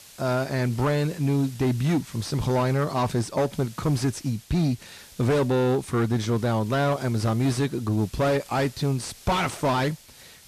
and brand new debut from Simchaliner off his Ultimate Kumsitz EP, available for digital download now. Amazon Music, Google Play, iTunes, Spotify.